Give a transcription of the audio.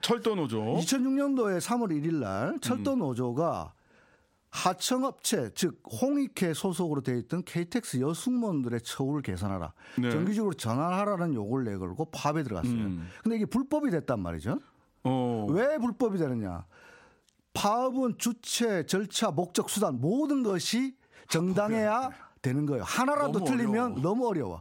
철도노조. 2006년도에 3월 1일 날 음. 철도노조가 하청업체 즉 홍익회 소속으로 되어 있던 KTX 여승원들의 처우를 개선하라, 네. 정규직으로 전환하라는 요구를 내걸고 파업에 들어갔어요. 음. 근데 이게 불법이 됐단 말이죠. 어. 왜 불법이 되느냐? 파업은 주체, 절차, 목적, 수단 모든 것이 정당해야 아, 되는 거예요. 하나라도 너무 틀리면 어려워. 너무 어려워.